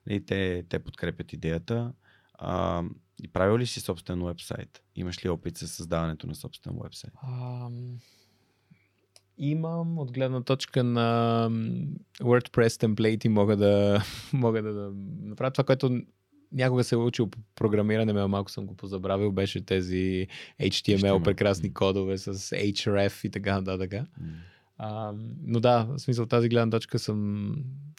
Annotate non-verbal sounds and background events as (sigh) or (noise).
и те, те подкрепят идеята. и правил ли си собствен вебсайт? Имаш ли опит за създаването на собствен вебсайт? А, имам от гледна точка на WordPress темплейти мога да, (laughs) мога да, да направя това, което Някога се е програмиране, ме малко съм го позабравил, беше тези HTML, Ще прекрасни ме. кодове с HRF и така, да, така. Mm. Uh, но да, в смисъл тази гледна точка съм...